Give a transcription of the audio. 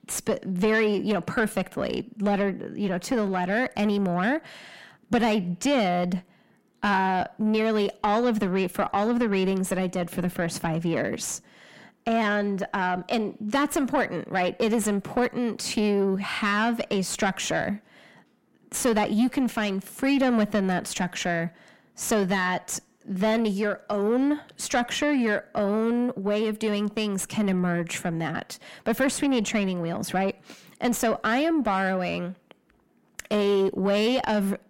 um, sp- very you know perfectly letter you know to the letter anymore. But I did uh, nearly all of the re- for all of the readings that I did for the first five years, and um, and that's important, right? It is important to have a structure so that you can find freedom within that structure so that then your own structure your own way of doing things can emerge from that but first we need training wheels right and so i am borrowing a way of